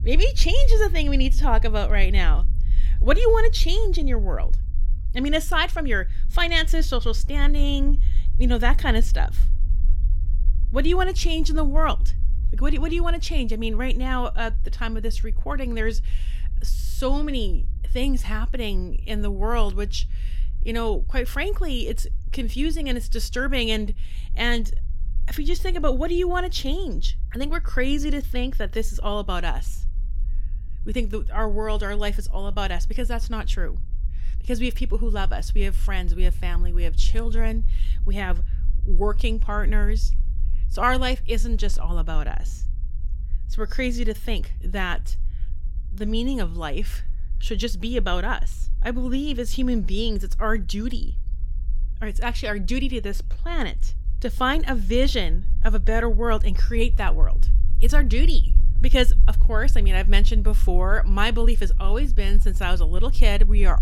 Maybe change is a thing we need to talk about right now. What do you want to change in your world? I mean aside from your finances, social standing, you know, that kind of stuff. What do you want to change in the world? Like, What do you, what do you want to change? I mean right now at the time of this recording there's so many things happening in the world which you know, quite frankly, it's confusing and it's disturbing. And and if we just think about what do you want to change? I think we're crazy to think that this is all about us. We think that our world, our life is all about us, because that's not true. Because we have people who love us, we have friends, we have family, we have children, we have working partners. So our life isn't just all about us. So we're crazy to think that the meaning of life. Should just be about us. I believe as human beings, it's our duty, or it's actually our duty to this planet to find a vision of a better world and create that world. It's our duty. Because, of course, I mean, I've mentioned before, my belief has always been since I was a little kid, we are